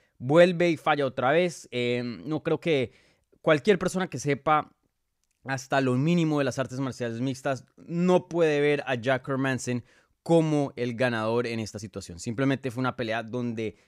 Vuelve y falla otra vez. Eh, no creo que cualquier persona que sepa hasta lo mínimo de las artes marciales mixtas no puede ver a Jack Hermansen como el ganador en esta situación. Simplemente fue una pelea donde